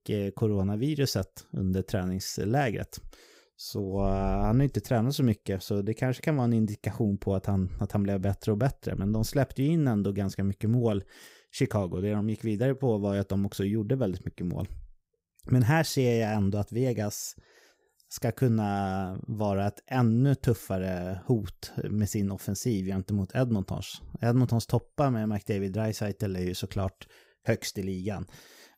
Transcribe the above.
coronaviruset under träningslägret. Så han har inte tränat så mycket, så det kanske kan vara en indikation på att han, att han blev bättre och bättre. Men de släppte ju in ändå ganska mycket mål, Chicago. Det de gick vidare på var att de också gjorde väldigt mycket mål. Men här ser jag ändå att Vegas ska kunna vara ett ännu tuffare hot med sin offensiv gentemot Edmontons. Edmontons toppar med McDavid ry eller är ju såklart högst i ligan.